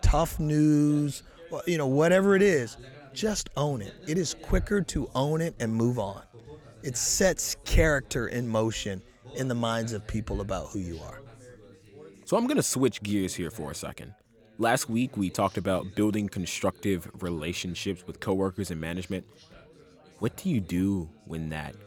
tough news, you know, whatever it is just own it it is quicker to own it and move on it sets character in motion in the minds of people about who you are. so i'm going to switch gears here for a second last week we talked about building constructive relationships with coworkers and management what do you do when that